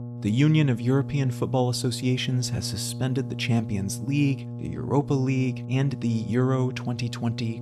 the Union of European Football Associations has suspended the Champions League, the Europa League, and the Euro 2020